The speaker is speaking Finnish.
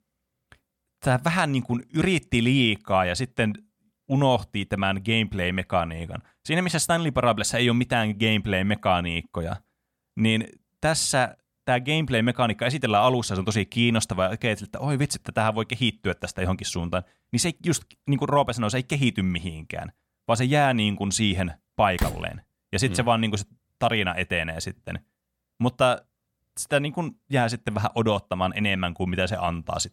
tämä vähän niin vähän niin yritti liikaa ja sitten unohti tämän gameplay-mekaniikan. Siinä missä Stanley Parablessa ei ole mitään gameplay-mekaniikkoja, niin tässä tämä gameplay-mekaniikka esitellään alussa, ja se on tosi kiinnostava, ja oikein, okay, että oi vitsi, tähän voi kehittyä tästä johonkin suuntaan. Niin se ei just, niin kuin Roope sanoi, se ei kehity mihinkään, vaan se jää niin kuin siihen paikalleen. Ja sitten mm. se vaan niin kuin se tarina etenee sitten. Mutta sitä niin kuin jää sitten vähän odottamaan enemmän kuin mitä se antaa